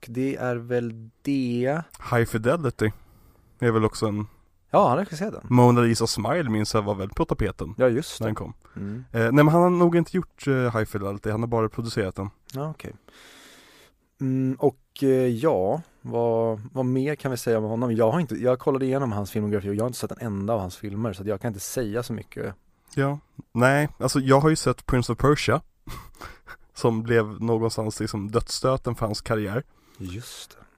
det är väl det High Fidelity, det är väl också en Ja, han har säga den Mona Lisa Smile minns jag var väl på tapeten Ja, just det, den kom mm. eh, Nej men han har nog inte gjort eh, High Fidelity, han har bara producerat den Ja, okej okay. mm, Och, eh, ja, vad, vad mer kan vi säga om honom? Jag har inte, jag kollade igenom hans filmografi och jag har inte sett en enda av hans filmer så att jag kan inte säga så mycket Ja, nej, alltså jag har ju sett Prince of Persia Som blev någonstans liksom dödsstöten för hans karriär Just